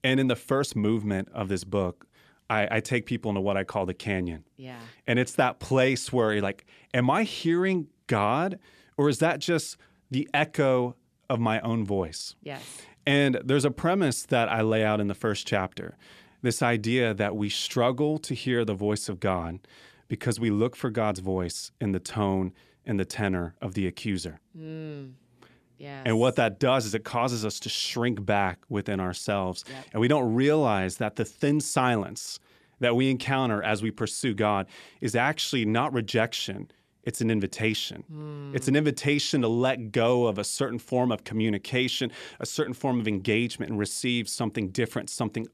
And in the first movement of this book, I, I take people into what I call the canyon. Yeah. And it's that place where, you're like, am I hearing God, or is that just the echo of my own voice? Yeah. And there's a premise that I lay out in the first chapter. This idea that we struggle to hear the voice of God because we look for God's voice in the tone and the tenor of the accuser. Mm. Yes. And what that does is it causes us to shrink back within ourselves. Yeah. And we don't realize that the thin silence that we encounter as we pursue God is actually not rejection. It's an invitation. Mm. It's an invitation to let go of a certain form of communication, a certain form of engagement, and receive something different, something